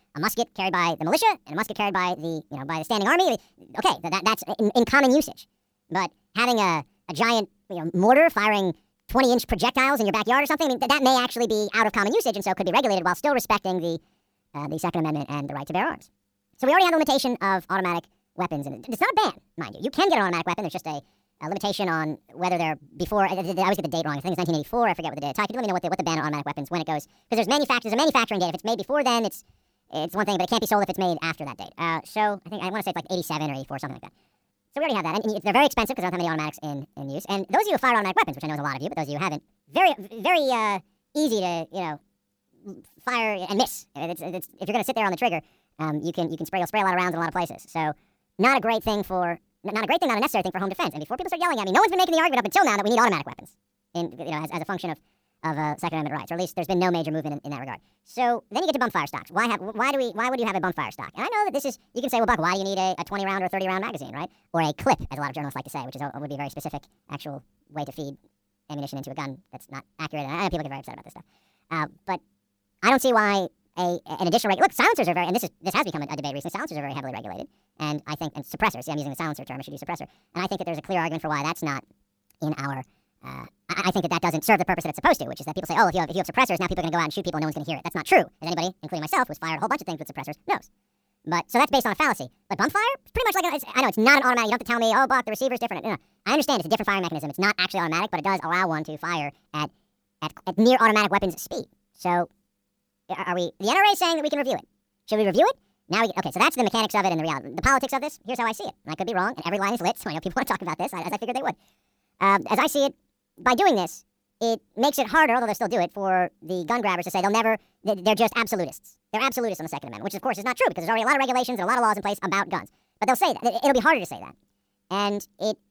A musket carried by the militia and a musket carried by the, you know, by the standing army. I mean, OK, that, that, that's in, in common usage. But having a, a giant you know, mortar firing 20 inch projectiles in your backyard or something, I mean, th- that may actually be out of common usage and so could be regulated while still respecting the uh, the Second Amendment and the right to bear arms. So we already have the limitation of automatic weapons, and it's not a ban, mind you. You can get an automatic weapon. There's just a, a limitation on whether they're before. I always get the date wrong. I think it's 1984. I forget what the date. is. Ty, could you let me know what the what the ban on automatic weapons when it goes? Because there's manufacture. There's a manufacturing date. If it's made before, then it's it's one thing. But it can't be sold if it's made after that date. Uh, so I think I want to say it's like 87 or 84 something like that. So we already have that, and, and you, they're very expensive because there aren't that many automatics in in use. And those of you who have fired automatic weapons, which I know is a lot of you, but those of you who haven't, very, very uh, easy to you know fire and miss. It's it's if you're going to sit there on the trigger, um, you can you can spray you'll spray a lot of rounds in a lot of places. So not a great thing for. Not a great thing, not a necessary thing for home defense. And before people start yelling at me, no one's been making the argument up until now that we need automatic weapons in, you know as, as a function of of uh, Second Amendment rights, or at least there's been no major movement in, in that regard. So then you get to bump fire stocks. Why, have, why do we why would you have a bumpfire stock? And I know that this is you can say, well, Buck, why do you need a, a 20 round or a 30 round magazine right? Or a clip, as a lot of journalists like to say, which is a, a would be a very specific actual way to feed ammunition into a gun that's not accurate and I know people get very upset about this stuff uh, but I don't see why a an additional regu- look silencers are very and this is this has become a, a debate recently silencers are very heavily regulated and I think and suppressors see I'm using the silencer term I should use suppressor and I think that there's a clear argument for why that's not in our uh, i think that that doesn't serve the purpose that it's supposed to, which is that people say, oh, well, if you have if you have suppressors, now people are going to go out and shoot people and no one's going to hear it. that's not true. as anybody, including myself, who has fired a whole bunch of things with suppressors, knows. but so that's based on a fallacy. but bump fire is pretty much like, an, it's, i know it's not an automatic. you don't have to tell me, oh, buck, the receiver's different. i understand it's a different firing mechanism. it's not actually automatic, but it does allow one to fire at. At at near automatic weapons speed. So, are, are we. The NRA is saying that we can review it. Should we review it? Now we get. Okay, so that's the mechanics of it and the reality. The politics of this, here's how I see it. And I could be wrong, and every line is lit, so I know people want to talk about this, as I figured they would. Uh, as I see it, by doing this, it makes it harder, although they'll still do it, for the gun grabbers to say they'll never. They're just absolutists. They're absolutists on the Second Amendment, which, is of course, is not true because there's already a lot of regulations and a lot of laws in place about guns. But they'll say that it'll be harder to say that, and it